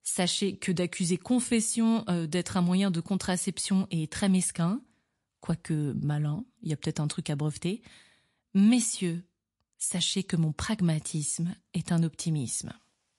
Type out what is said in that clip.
Sachez que d'accuser confession euh, d'être un moyen de contraception est très mesquin, quoique malin, il y a peut-être un truc à breveter. « Messieurs, sachez que mon pragmatisme est un optimisme.